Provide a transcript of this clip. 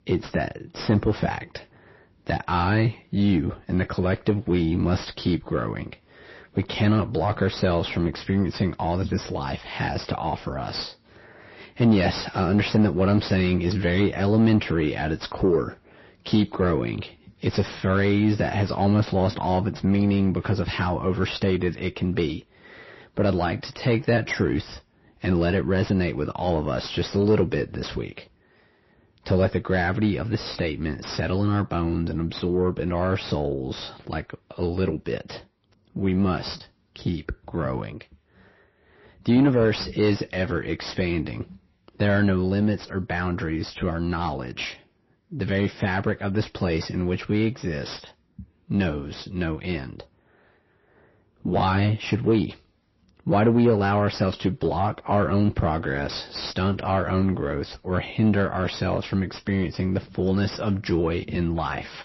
it's that simple fact that I, you, and the collective we must keep growing. We cannot block ourselves from experiencing all that this life has to offer us. And yes, I understand that what I'm saying is very elementary at its core. Keep growing. It's a phrase that has almost lost all of its meaning because of how overstated it can be. But I'd like to take that truth and let it resonate with all of us just a little bit this week. To let the gravity of the statement settle in our bones and absorb into our souls like a little bit. We must keep growing. The universe is ever expanding, there are no limits or boundaries to our knowledge. The very fabric of this place in which we exist knows no end. Why should we? Why do we allow ourselves to block our own progress, stunt our own growth, or hinder ourselves from experiencing the fullness of joy in life?